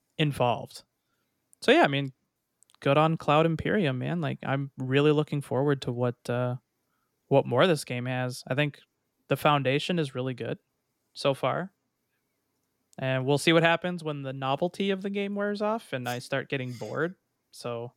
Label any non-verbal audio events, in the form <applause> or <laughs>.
involved. So yeah, I mean, good on Cloud Imperium, man. Like I'm really looking forward to what uh what more this game has. I think the foundation is really good so far. And we'll see what happens when the novelty of the game wears off and I start getting <laughs> bored. So